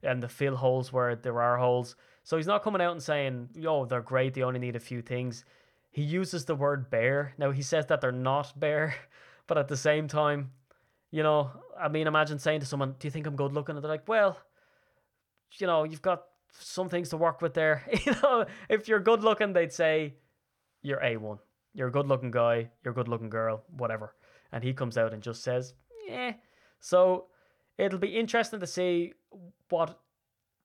and the fill holes where there are holes. So he's not coming out and saying, Yo, oh, they're great, they only need a few things. He uses the word bear. Now he says that they're not bear, but at the same time, you know, I mean, imagine saying to someone, Do you think I'm good looking? And they're like, Well, you know, you've got some things to work with there. you know, if you're good looking, they'd say, You're A1. You're a good looking guy, you're a good looking girl, whatever. And he comes out and just says, Yeah. So it'll be interesting to see what